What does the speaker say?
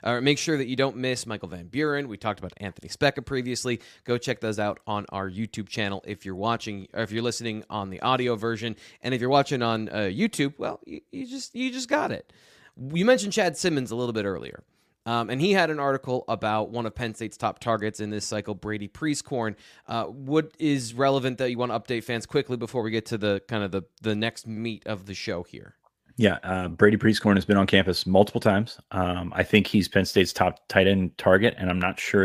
uh, make sure that you don't miss Michael Van Buren. We talked about Anthony Speka previously. Go check those out on our YouTube channel if you're watching, or if you're listening on the audio version, and if you're watching on uh, YouTube, well, you, you just you just got it. You mentioned Chad Simmons a little bit earlier. Um, and he had an article about one of Penn State's top targets in this cycle, Brady Priestcorn. Uh, what is relevant that you want to update fans quickly before we get to the kind of the the next meat of the show here? Yeah, uh, Brady Priestcorn has been on campus multiple times. Um, I think he's Penn State's top tight end target, and I'm not